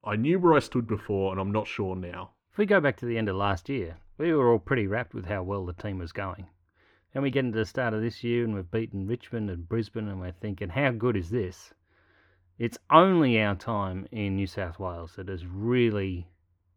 I knew where I stood before, and I'm not sure now. If we go back to the end of last year, we were all pretty wrapped with how well the team was going, and we get into the start of this year, and we've beaten Richmond and Brisbane, and we're thinking, how good is this? It's only our time in New South Wales that has really